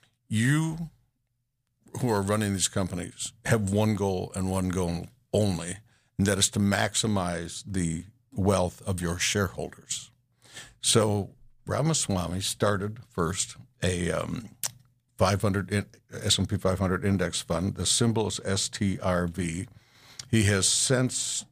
You who are running these companies have one goal and one goal only, and that is to maximize the wealth of your shareholders. So, Ramaswamy started first a. Um, Five hundred and P 500 index fund. The symbol is STRV. He has since